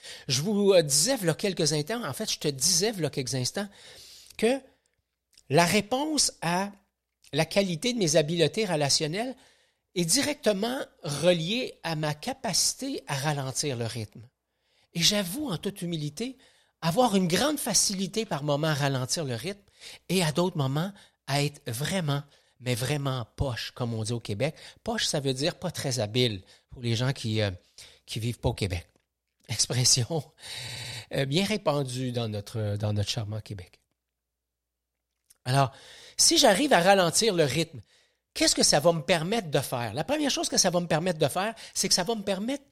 Je vous disais il quelques instants, en fait, je te disais il quelques instants, que la réponse à la qualité de mes habiletés relationnelles est directement reliée à ma capacité à ralentir le rythme. Et j'avoue, en toute humilité, avoir une grande facilité par moment à ralentir le rythme et à d'autres moments, à être vraiment, mais vraiment poche, comme on dit au Québec. Poche, ça veut dire pas très habile pour les gens qui ne euh, vivent pas au Québec. Expression bien répandue dans notre, dans notre charmant Québec. Alors, si j'arrive à ralentir le rythme, qu'est-ce que ça va me permettre de faire? La première chose que ça va me permettre de faire, c'est que ça va me permettre